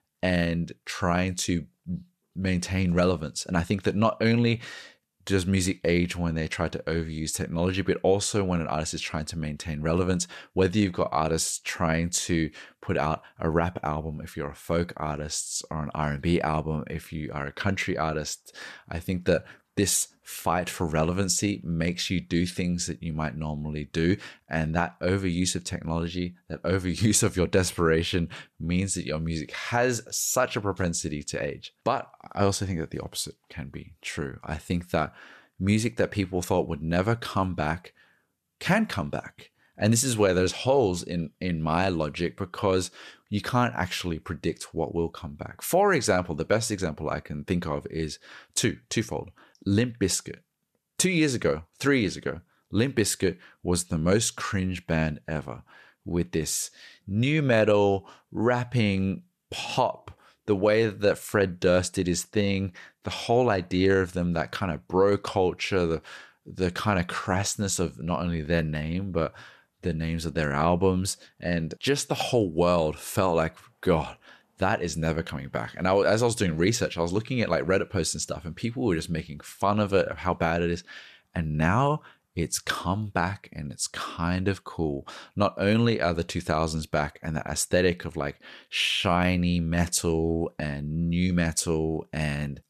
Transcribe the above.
and trying to maintain relevance. And I think that not only does music age when they try to overuse technology, but also when an artist is trying to maintain relevance. Whether you've got artists trying to put out a rap album, if you're a folk artist, or an RB album, if you are a country artist, I think that this fight for relevancy makes you do things that you might normally do, and that overuse of technology, that overuse of your desperation means that your music has such a propensity to age. But I also think that the opposite can be true. I think that music that people thought would never come back can come back. And this is where there's holes in, in my logic because you can't actually predict what will come back. For example, the best example I can think of is two twofold. Limp Biscuit. Two years ago, three years ago, Limp Biscuit was the most cringe band ever with this new metal rapping pop, the way that Fred Durst did his thing, the whole idea of them, that kind of bro culture, the, the kind of crassness of not only their name, but the names of their albums, and just the whole world felt like, God. That is never coming back. And I, as I was doing research, I was looking at like Reddit posts and stuff, and people were just making fun of it, of how bad it is. And now it's come back and it's kind of cool. Not only are the 2000s back and the aesthetic of like shiny metal and new metal and